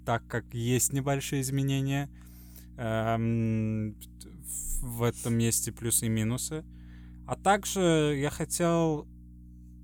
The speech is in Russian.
так как есть небольшие изменения. Эм, в этом есть и плюсы, и минусы. А также я хотел...